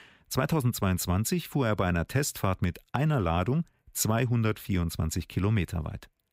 2022 fuhr er bei einer Testfahrt mit einer Ladung 224 Kilometer weit.